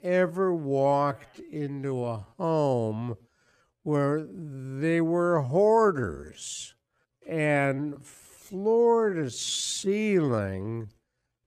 ever walked into a home where they were hoarders and floor to ceiling,